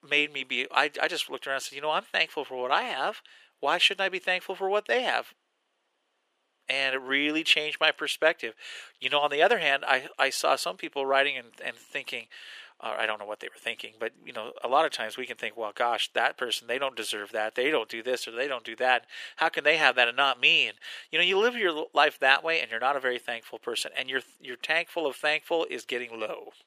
made me be I, I just looked around and said, you know, I'm thankful for what I have. Why shouldn't I be thankful for what they have? And it really changed my perspective. You know, on the other hand, I I saw some people writing and, and thinking I don't know what they were thinking, but you know, a lot of times we can think, "Well, gosh, that person—they don't deserve that. They don't do this or they don't do that. How can they have that and not me?" And you know, you live your life that way, and you're not a very thankful person, and your your tank full of thankful is getting low.